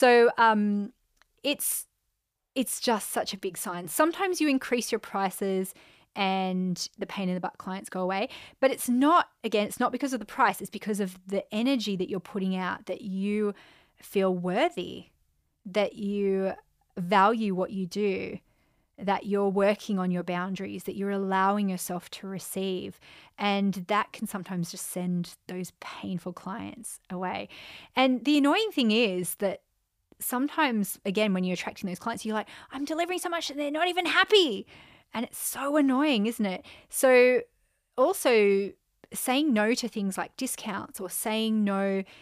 um it's it's just such a big sign. Sometimes you increase your prices and the pain in the butt clients go away, but it's not again, it's not because of the price, it's because of the energy that you're putting out that you Feel worthy that you value what you do, that you're working on your boundaries, that you're allowing yourself to receive, and that can sometimes just send those painful clients away. And the annoying thing is that sometimes, again, when you're attracting those clients, you're like, I'm delivering so much, and they're not even happy, and it's so annoying, isn't it? So, also. Saying no to things like discounts, or saying no